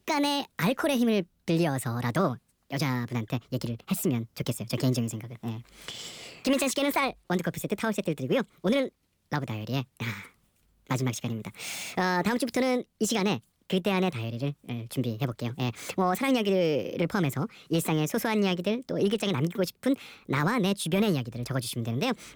알코올의 힘을 빌려서라도 여자분한테 얘기를 했으면 좋겠어요. 저 개인적인 생각은. 예. 김민찬 씨께는 쌀원두커프 세트, 타월 세트를 드리고요. 오늘은 러브 다이어리에 아. 마지막 시간입니다. 어, 다음 주부터는 이 시간에 그대안의 다이어리를 준비해 볼게요. 예. 뭐, 사랑 이야기를 포함해서 일상의 소소한 이야기들 또 일기장에 남기고 싶은 나와 내 주변의 이야기들을 적어 주시면 되는데요.